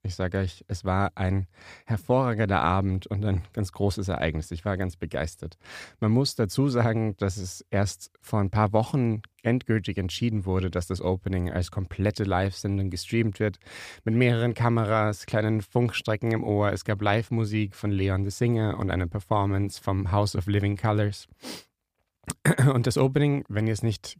Ich sage euch, es war ein hervorragender Abend und ein ganz großes Ereignis. Ich war ganz begeistert. Man muss dazu sagen, dass es erst vor ein paar Wochen endgültig entschieden wurde, dass das Opening als komplette Live-Sendung gestreamt wird. Mit mehreren Kameras, kleinen Funkstrecken im Ohr. Es gab Live-Musik von Leon the Singer und eine Performance vom House of Living Colors. Und das Opening, wenn ihr es nicht